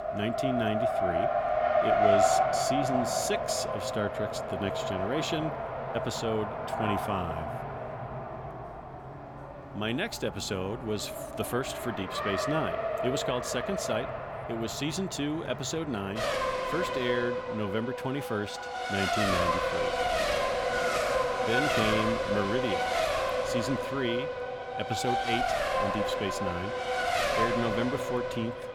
It was season six of Star Trek's The Next Generation, episode 25. My next episode was f- the first for Deep Space Nine. It was called Second Sight. It was season two, episode nine. First aired November 21st, 1993. Then came Meridian, season three, episode eight on Deep Space Nine aired november 14th